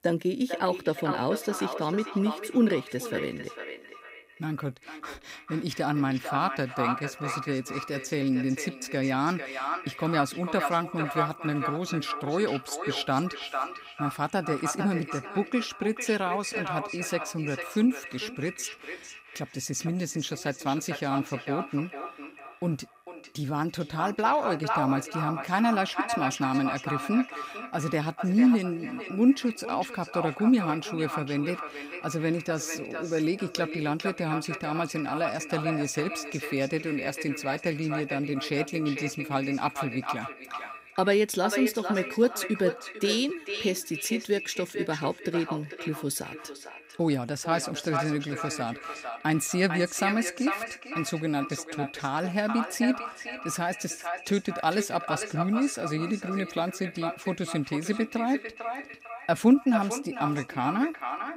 dann gehe ich auch davon aus, dass ich damit nichts Unrechtes verwende. Mein Gott, wenn ich da an meinen Vater denke, das muss ich dir jetzt echt erzählen, in den 70 Jahren, ich komme ja aus Unterfranken und wir hatten einen großen Streuobstbestand. Mein Vater, der ist immer mit der Buckelspritze raus und hat E605 gespritzt. Ich glaube, das ist mindestens schon seit 20 Jahren verboten. Und die waren total blauäugig damals. Die haben keinerlei Schutzmaßnahmen ergriffen. Also, der hat nie einen Mundschutz aufgehabt oder Gummihandschuhe verwendet. Also, wenn ich das so überlege, ich glaube, die Landwirte haben sich damals in allererster Linie selbst gefährdet und erst in zweiter Linie dann den Schädling, in diesem Fall den Apfelwickler. Aber jetzt lass uns doch mal kurz über den Pestizidwirkstoff überhaupt reden: Glyphosat. Oh ja, das heißt umstrittene Glyphosat, ein sehr wirksames Gift, ein sogenanntes Totalherbizid. Das heißt, es tötet alles ab, was grün ist, also jede grüne Pflanze, die Photosynthese betreibt. Erfunden haben es die Amerikaner,